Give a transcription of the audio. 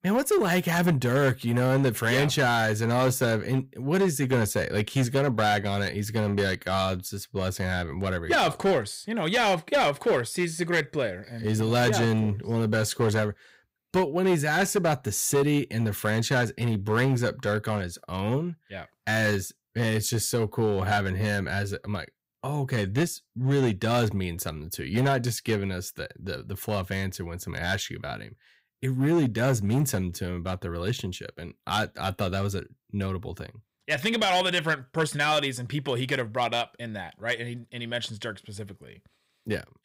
man, what's it like having Dirk? You know, in the franchise yeah. and all this stuff. And what is he gonna say? Like, he's gonna brag on it. He's gonna be like, "Oh, it's just a blessing having whatever." Yeah, says. of course. You know, yeah, of, yeah, of course. He's a great player. And he's a legend. Yeah, of one of the best scores ever. But when he's asked about the city and the franchise, and he brings up Dirk on his own, yeah, as man, it's just so cool having him as I'm like, oh, okay, this really does mean something to you. You're not just giving us the, the the fluff answer when somebody asks you about him. It really does mean something to him about the relationship, and I, I thought that was a notable thing. Yeah, think about all the different personalities and people he could have brought up in that right, and he, and he mentions Dirk specifically.